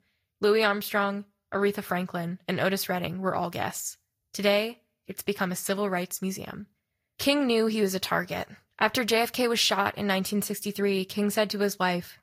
Louis Armstrong, Aretha Franklin, and Otis Redding were all guests. Today, it's become a civil rights museum. King knew he was a target. After JFK was shot in 1963, King said to his wife,